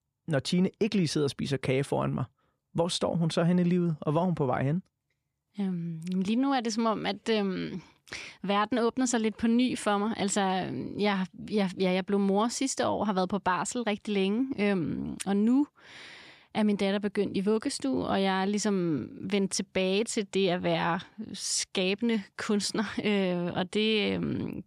når Tine ikke lige sidder og spiser kage foran mig. Hvor står hun så hen i livet, og hvor er hun på vej hen? Ja, lige nu er det som om, at øhm, verden åbner sig lidt på ny for mig. Altså, jeg, jeg, jeg blev mor sidste år, har været på barsel rigtig længe. Øhm, og nu er min datter begyndt i vuggestue, og jeg er ligesom vendt tilbage til det at være skabende kunstner. Øh, og det,